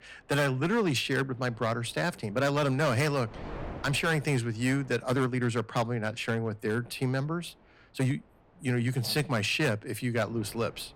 that I literally shared with my broader staff team. But I let them know, "Hey, look, I'm sharing things with you that other leaders are probably not sharing with their team members, so you you know, you can sink my ship if you got loose lips.